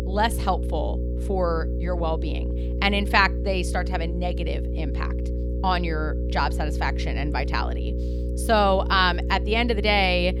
less helpful for your well-being and in fact they start to have a negative impact on your job satisfaction and vitality so um, at the end of the day